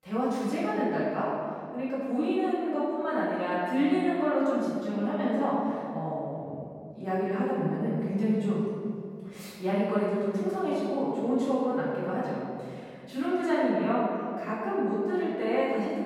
대화 주제가 된달까? 그러니까, 보이는 것 뿐만 아니라, 들리는 걸로 좀 집중을 하면서, 어, 이야기를 하다 보면은 굉장히 좀, 이야기거리들도 풍성해지고 좋은 추억으로 남기도 하죠. 주름부자님이요. 가끔 못 들을 때 다시